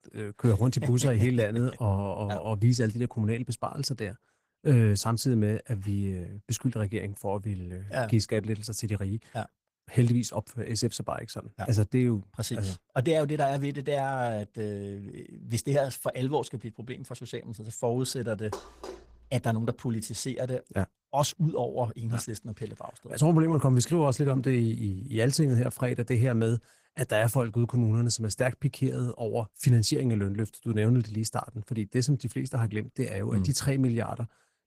øh, køre rundt i busser i hele landet og, og, ja. og vise alle de der kommunale besparelser der, øh, samtidig med, at vi øh, beskyldte regeringen for at vi, øh, ja. give skattelettelser til de rige. Ja. Heldigvis opfører SF så bare, ikke sådan? Ja, altså, det er jo, præcis. Al- og det er jo det, der er ved det, det er, at øh, hvis det her for alvor skal blive et problem for Socialdemokraterne, så forudsætter det, at der er nogen, der politiserer det. Ja også ud over enhedslisten og Pelle Fagsted. Jeg tror, problemet kommer, Vi skriver også lidt om det i, i, i altinget her fredag, det her med, at der er folk ude i kommunerne, som er stærkt pikerede over finansiering af lønlyftet. Du nævnte det lige i starten, fordi det, som de fleste har glemt, det er jo, at mm. de 3 milliarder,